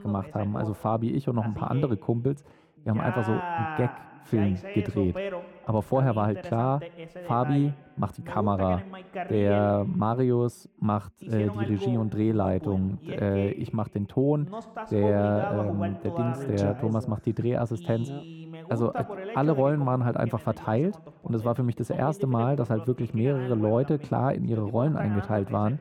gemacht haben. Also Fabi, ich und noch ein paar andere Kumpels. Wir haben einfach so einen Gag-Film gedreht. Aber vorher war halt klar, Fabi macht die Kamera, der Marius macht äh, die Regie und Drehleitung, d- äh, ich mache den Ton. Der, ähm, der Dings, der Thomas macht die Drehassistenz. Ja. Also, alle Rollen waren halt einfach verteilt. Und es war für mich das erste Mal, dass halt wirklich mehrere Leute klar in ihre Rollen eingeteilt waren